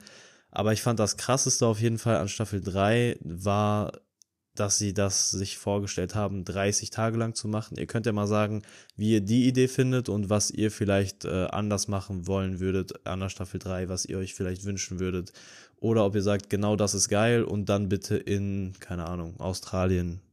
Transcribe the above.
Aber ich fand das Krasseste auf jeden Fall an Staffel 3 war, dass sie das sich vorgestellt haben, 30 Tage lang zu machen. Ihr könnt ja mal sagen, wie ihr die Idee findet und was ihr vielleicht anders machen wollen würdet an der Staffel 3, was ihr euch vielleicht wünschen würdet. Oder ob ihr sagt, genau das ist geil und dann bitte in, keine Ahnung, Australien,